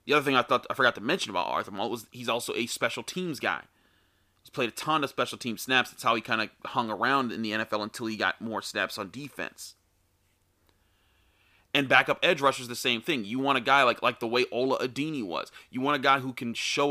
The other thing I thought I forgot to mention about Arthur Mollett was he's also a special teams guy. Played a ton of special team snaps. That's how he kind of hung around in the NFL until he got more snaps on defense. And backup edge rushers the same thing. You want a guy like like the way Ola adini was. You want a guy who can show